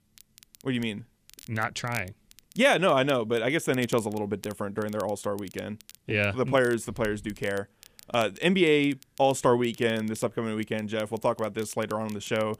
What do you mean? Not trying. Yeah, no, I know, but I guess the NHL's a little bit different during their all star weekend. Yeah. The players the players do care. Uh, NBA All Star Weekend, this upcoming weekend, Jeff, we'll talk about this later on in the show